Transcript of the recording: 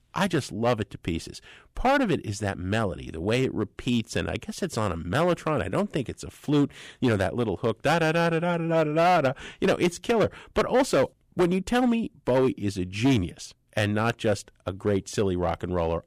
I just love it to pieces. Part of it is that melody, the way it repeats, and I guess it's on a Mellotron. I don't think it's a flute. You know, that little hook, da-da-da-da-da-da-da-da-da. You know, it's killer. But also, when you tell me Bowie is a genius and not just a great, silly rock and roller,